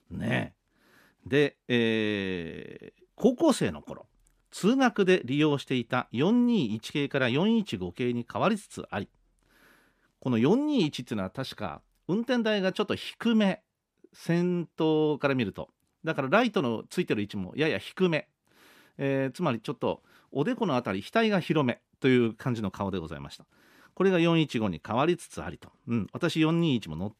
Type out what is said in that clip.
ねでえー、高校生の頃通学で利用していた421系から415系に変わりつつありこの421っていうのは確か運転台がちょっと低め先頭から見るとだからライトのついてる位置もやや低め、えー、つまりちょっとおでこのあたり額が広めという感じの顔でございましたこれが415に変わりつつありと、うん、私421も乗